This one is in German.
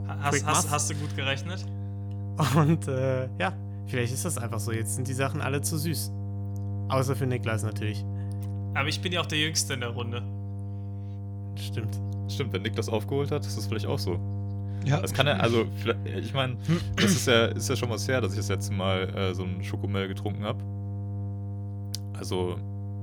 Ha- hast, quick hast, hast du gut gerechnet? Und äh, ja. Vielleicht ist das einfach so, jetzt sind die Sachen alle zu süß. Außer für Niklas natürlich. Aber ich bin ja auch der Jüngste in der Runde. Stimmt. Stimmt, wenn Nick das aufgeholt hat, ist das vielleicht auch so. Ja. Das kann er, also, ich meine, das ist ja, ist ja schon was her, dass ich das letzte Mal äh, so einen Schokomel getrunken habe. Also,